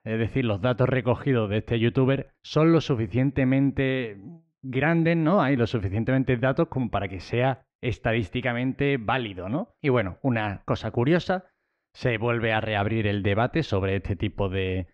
es decir los datos recogidos de este youtuber son lo suficientemente grandes no hay lo suficientemente datos como para que sea estadísticamente válido no y bueno una cosa curiosa se vuelve a reabrir el debate sobre este tipo de